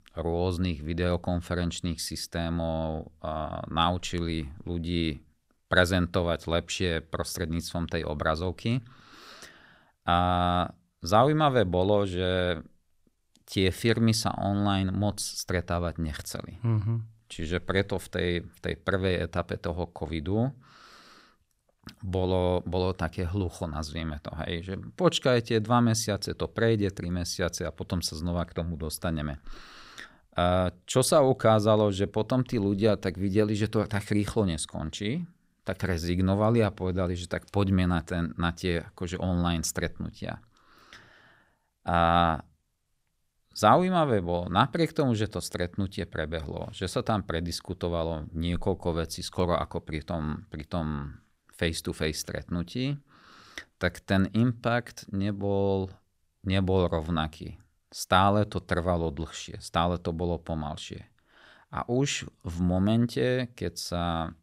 rôznych videokonferenčných systémov, a, naučili ľudí prezentovať lepšie prostredníctvom tej obrazovky a Zaujímavé bolo, že tie firmy sa online moc stretávať nechceli. Uh-huh. Čiže preto v tej, tej prvej etape toho covidu bolo, bolo také hlucho, nazvieme to. Hej, že počkajte dva mesiace, to prejde tri mesiace a potom sa znova k tomu dostaneme. A čo sa ukázalo, že potom tí ľudia tak videli, že to tak rýchlo neskončí, tak rezignovali a povedali, že tak poďme na, ten, na tie akože online stretnutia. A Zaujímavé bolo, napriek tomu, že to stretnutie prebehlo, že sa tam prediskutovalo niekoľko vecí, skoro ako pri tom, pri tom face-to-face stretnutí, tak ten impact nebol, nebol rovnaký. Stále to trvalo dlhšie, stále to bolo pomalšie. A už v momente, keď sa